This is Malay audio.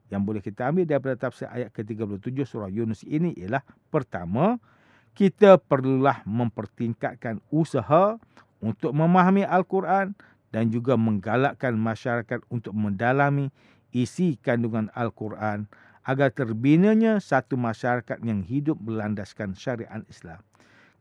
yang boleh kita ambil daripada tafsir ayat ke-37 surah Yunus ini ialah pertama kita perlulah mempertingkatkan usaha untuk memahami al-Quran dan juga menggalakkan masyarakat untuk mendalami isi kandungan al-Quran agar terbinanya satu masyarakat yang hidup berlandaskan syariat Islam.